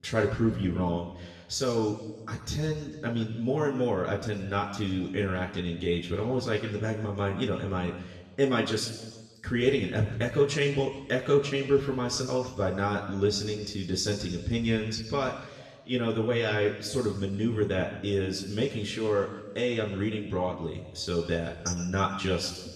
try to prove you wrong. So i tend i mean more and more i tend not to interact and engage but i'm always like in the back of my mind you know am i am i just creating an echo chamber echo chamber for myself by not listening to dissenting opinions but you know the way i sort of maneuver that is making sure a i'm reading broadly so that i'm not just